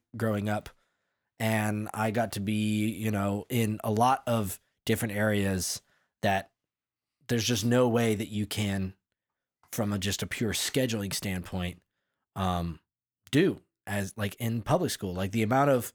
growing up and i got to be, you know, in a lot of different areas that there's just no way that you can, from a, just a pure scheduling standpoint, um, do as like in public school, like the amount of